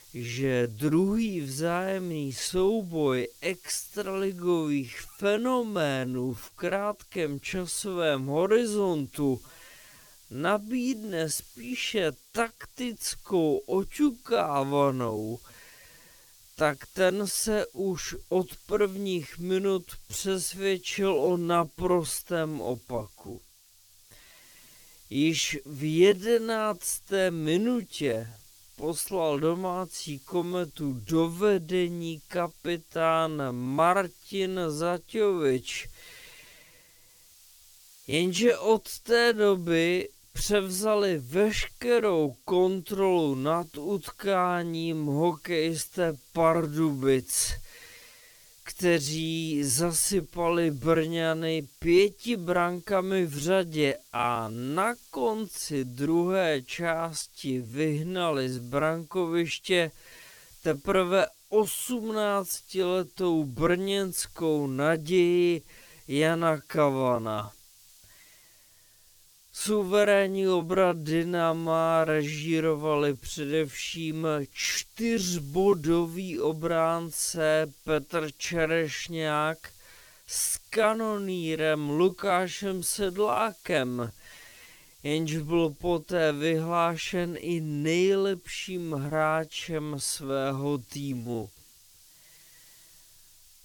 že druhý vzájemný souboj extraligových fenoménů v krátkém časovém horizontu nabídne spíše taktickou oťukávanou, tak ten se už od prvních minut přesvědčil o naprostém opaku. Již v jedenácté minutě poslal domácí kometu do vedení kapitán Martin Zaťovič, jenže od té doby převzali veškerou kontrolu nad utkáním hokejisté Pardubic kteří zasypali Brňany pěti brankami v řadě a na konci druhé části vyhnali z brankoviště teprve 18-letou brněnskou naději Jana Kavana. Suverénní obrat Dynama režírovali především čtyřbodový obránce Petr Čerešňák s kanonírem Lukášem Sedlákem, jenž byl poté vyhlášen i nejlepším hráčem svého týmu.